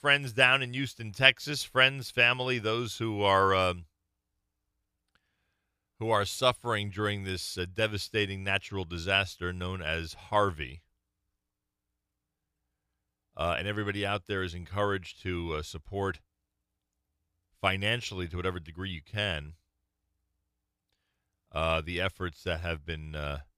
down in Houston, Texas, friends, family, those who are uh, who are suffering during this uh, devastating natural disaster known as Harvey. Uh, and everybody out there is encouraged to uh, support financially, to whatever degree you can, uh, the efforts that have been